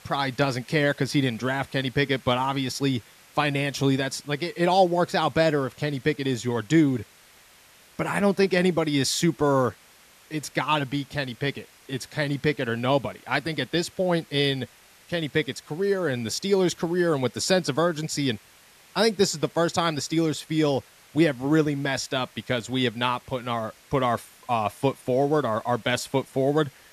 probably doesn't care because he didn't draft Kenny Pickett but obviously, financially that's like it, it all works out better if Kenny Pickett is your dude but i don't think anybody is super it's got to be Kenny Pickett it's Kenny Pickett or nobody i think at this point in Kenny Pickett's career and the Steelers' career and with the sense of urgency and i think this is the first time the Steelers feel we have really messed up because we have not put in our put our uh foot forward our, our best foot forward